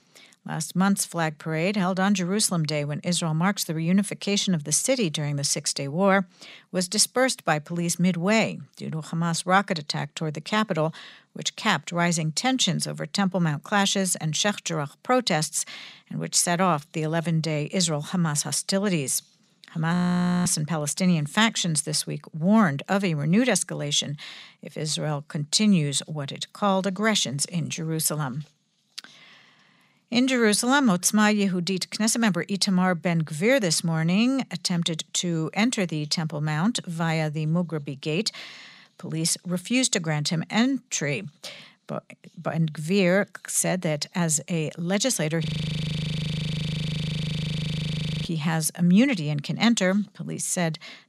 Last month's flag parade, held on Jerusalem Day when Israel marks the reunification of the city during the Six Day War, was dispersed by police midway due to Hamas rocket attack toward the capital, which capped rising tensions over Temple Mount clashes and Sheikh Jarrah protests, and which set off the 11 day Israel Hamas hostilities. Hamas and Palestinian factions this week warned of a renewed escalation if Israel continues what it called aggressions in Jerusalem. In Jerusalem, Motsma Yehudit Knesset member Itamar Ben-Gvir this morning attempted to enter the Temple Mount via the Mughrabi Gate. Police refused to grant him entry. Ben-Gvir said that as a legislator, he has immunity and can enter. Police said